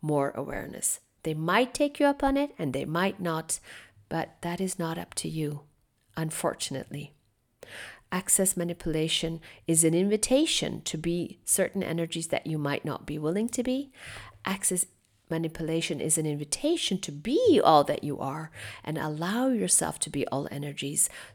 more awareness. They might take you up on it and they might not, but that is not up to you, unfortunately. Access manipulation is an invitation to be certain energies that you might not be willing to be. Access manipulation is an invitation to be all that you are and allow yourself to be all energies